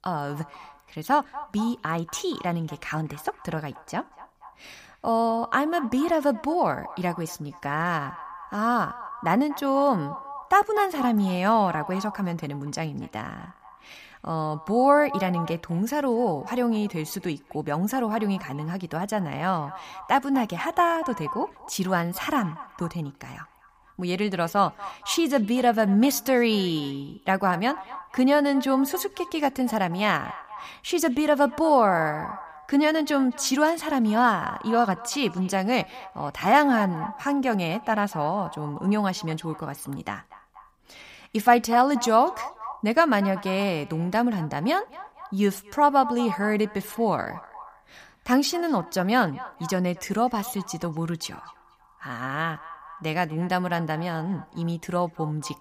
of. 그래서 bit라는 게 가운데 쏙 들어가 있죠. 어, i'm a bit of a bore이라고 했으니까 아, 나는 좀 따분한 사람이에요라고 해석하면 되는 문장입니다. 어, bore이라는 게 동사로 활용이 될 수도 있고 명사로 활용이 가능하기도 하잖아요. 따분하게 하다도 되고 지루한 사람도 되니까요. 뭐 예를 들어서, she's a bit of a mystery라고 하면 그녀는 좀 수수께끼 같은 사람이야. She's a bit of a bore. 그녀는 좀 지루한 사람이야. 이와 같이 문장을 어, 다양한 환경에 따라서 좀 응용하시면 좋을 것 같습니다. If I tell a joke, 내가 만약에 농담을 한다면, you've probably heard it before. 당신은 어쩌면 이전에 들어봤을지도 모르죠. 아. 내가 농담을 한다면 이미